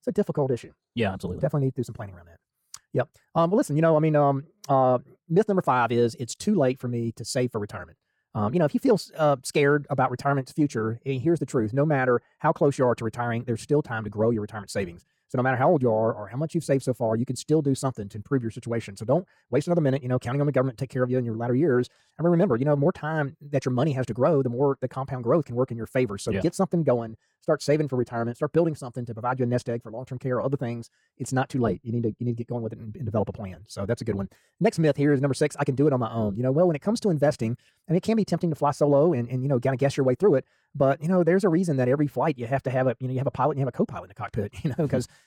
a difficult issue. Yeah, absolutely. Definitely need to do some planning around that. Yep. Um, well, listen, you know, I mean, um, uh, myth number five is it's too late for me to save for retirement. Um, you know, if you feel uh, scared about retirement's future, here's the truth no matter how close you are to retiring, there's still time to grow your retirement savings. So no matter how old you are or how much you've saved so far, you can still do something to improve your situation. So don't waste another minute, you know, counting on the government to take care of you in your latter years. I mean, remember, you know, more time that your money has to grow, the more the compound growth can work in your favor. So yeah. get something going. Start saving for retirement. Start building something to provide you a nest egg for long term care or other things. It's not too late. You need to you need to get going with it and and develop a plan. So that's a good one. Next myth here is number six. I can do it on my own. You know, well, when it comes to investing, I mean it can be tempting to fly solo and and you know, kind of guess your way through it. But, you know, there's a reason that every flight you have to have a, you know, you have a pilot and you have a co pilot in the cockpit, you know, because